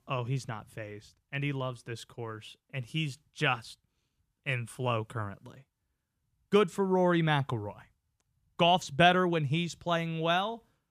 oh he's not phased and he loves this course and he's just in flow currently good for Rory McIlroy golf's better when he's playing well